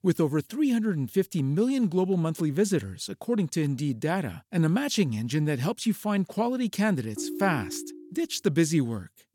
with over 350 million global monthly visitors, according to Indeed data, and a matching engine that helps you find quality candidates fast. Ditch the busy work.